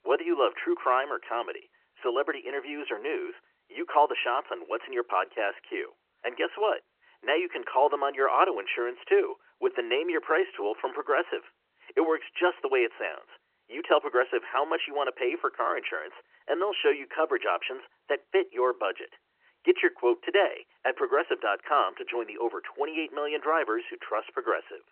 Whether you love true crime or comedy, celebrity interviews or news, you call the shots on What's in Your Podcast queue. And guess what? Now you can call them on your auto insurance too with the Name Your Price tool from Progressive. It works just the way it sounds. You tell Progressive how much you want to pay for car insurance, and they'll show you coverage options that fit your budget. Get your quote today at progressive.com to join the over 28 million drivers who trust Progressive.